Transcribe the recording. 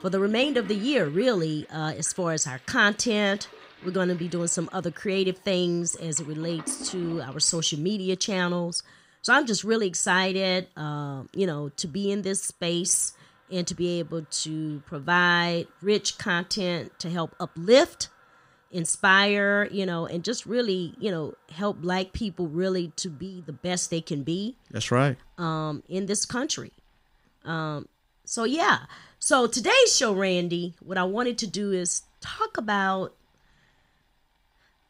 the remainder of the year. Really, uh, as far as our content, we're going to be doing some other creative things as it relates to our social media channels. So I'm just really excited, uh, you know, to be in this space and to be able to provide rich content to help uplift inspire you know and just really you know help black people really to be the best they can be that's right um in this country um so yeah so today's show randy what i wanted to do is talk about